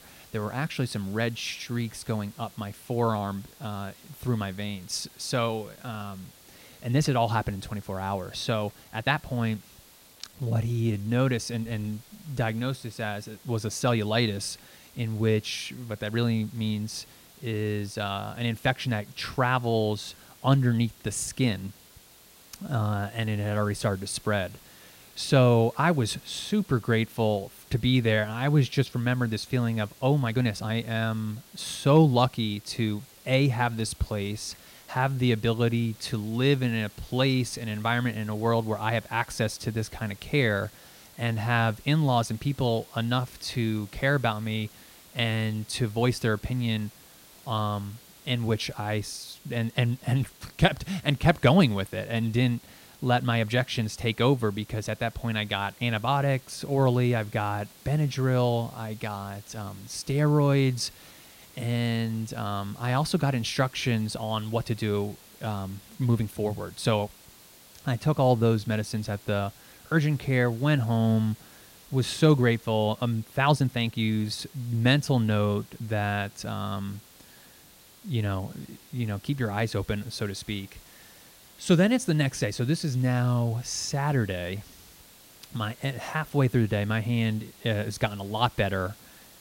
there were actually some red streaks going up my forearm uh, through my veins. So, um, and this had all happened in 24 hours. So, at that point, what he had noticed and, and diagnosed this as was a cellulitis, in which what that really means is uh, an infection that travels underneath the skin uh, and it had already started to spread. So I was super grateful to be there. And I was just remembered this feeling of, oh my goodness, I am so lucky to a have this place, have the ability to live in a place an environment in a world where I have access to this kind of care, and have in laws and people enough to care about me, and to voice their opinion, um, in which I and and and kept and kept going with it and didn't let my objections take over because at that point i got antibiotics orally i've got benadryl i got um, steroids and um, i also got instructions on what to do um, moving forward so i took all those medicines at the urgent care went home was so grateful a thousand thank yous mental note that um, you know you know keep your eyes open so to speak so then it's the next day. So this is now Saturday, my halfway through the day. My hand has gotten a lot better.